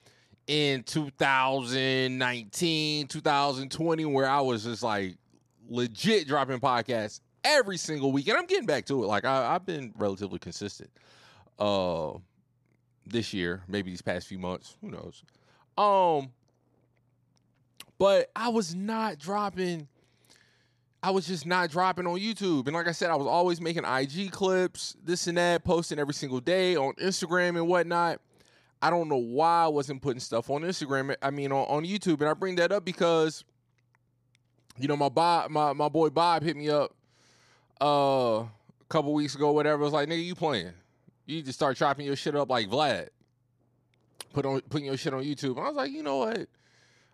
in 2019, 2020, where I was just like legit dropping podcasts every single week, and I'm getting back to it. Like I, I've been relatively consistent uh this year, maybe these past few months. Who knows? Um But I was not dropping. I was just not dropping on YouTube. And like I said, I was always making IG clips, this and that, posting every single day on Instagram and whatnot. I don't know why I wasn't putting stuff on Instagram. I mean on, on YouTube. And I bring that up because, you know, my my, my boy Bob hit me up uh, a couple weeks ago, whatever. I was like, nigga, you playing? You just start chopping your shit up like Vlad. Put on putting your shit on YouTube. And I was like, you know what?